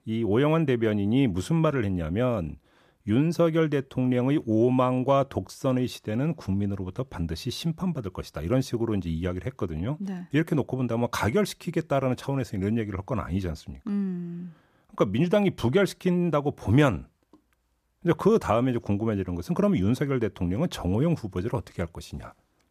이 오영환 대변인이 무슨 말을 했냐면 윤석열 대통령의 오만과 독선의 시대는 국민으로부터 반드시 심판받을 것이다 이런 식으로 이제 이야기를 했거든요. 네. 이렇게 놓고 본다면 가결시키겠다라는 차원에서 이런 얘기를 할건 아니지 않습니까? 음. 그러니까 민주당이 부결 시킨다고 보면 이제 그 다음에 이 궁금해지는 것은 그럼면 윤석열 대통령은 정호영 후보자를 어떻게 할 것이냐